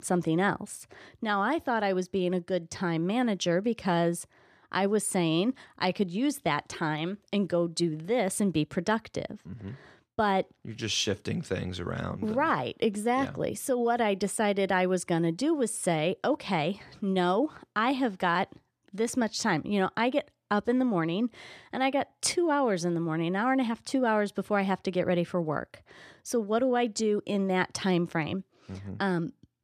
something else. Now, I thought I was being a good time manager because I was saying I could use that time and go do this and be productive. Mm-hmm. But you're just shifting things around. Right. And, exactly. Yeah. So, what I decided I was going to do was say, okay, no, I have got this much time. You know, I get. Up in the morning, and I got two hours in the morning, an hour and a half, two hours before I have to get ready for work. So, what do I do in that time frame? Mm-hmm. Um,